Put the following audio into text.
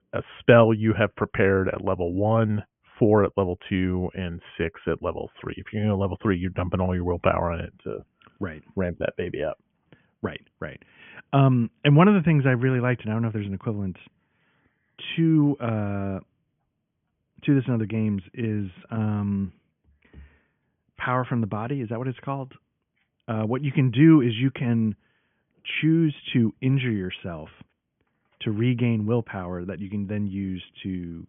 a spell you have prepared at level one, four at level two, and six at level three. If you're going to level three, you're dumping all your willpower on it to right ramp that baby up. Right, right. Um, and one of the things I really liked, and I don't know if there's an equivalent to uh, to this in other games, is um, power from the body. Is that what it's called? Uh, what you can do is you can choose to injure yourself to regain willpower that you can then use to